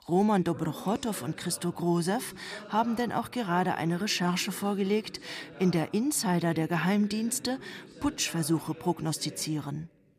Roman Dobrochotov und Christo Grossev haben denn auch gerade eine Recherche vorgelegt, in der Insider der Geheimdienste Putschversuche prognostizieren.